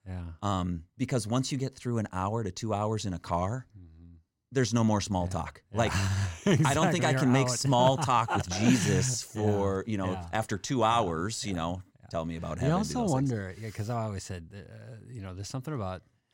yeah um, because once you get through an hour to two hours in a car mm-hmm. there's no more small yeah. talk yeah. like Exactly. I don't think I can out. make small talk with Jesus for yeah. you know yeah. after two hours yeah. you know yeah. tell me about I heaven. I also no wonder, sex. yeah, because I always said uh, you know there's something about,